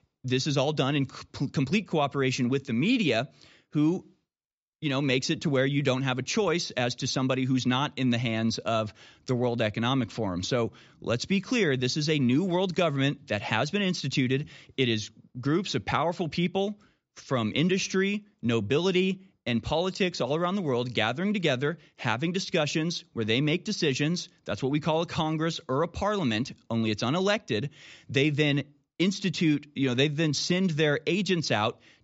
this is all done in complete cooperation with the media, who You know, makes it to where you don't have a choice as to somebody who's not in the hands of the World Economic Forum. So let's be clear this is a new world government that has been instituted. It is groups of powerful people from industry, nobility, and politics all around the world gathering together, having discussions where they make decisions. That's what we call a Congress or a Parliament, only it's unelected. They then institute, you know, they then send their agents out